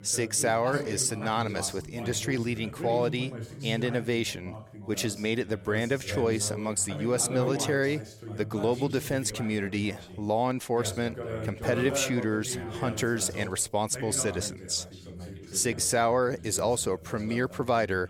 SIG Sauer is synonymous with industry leading quality and innovation, which has made it the brand of choice amongst the U.S. military. The global defense community, law enforcement, competitive shooters, hunters, and responsible citizens. Sig Sauer is also a premier provider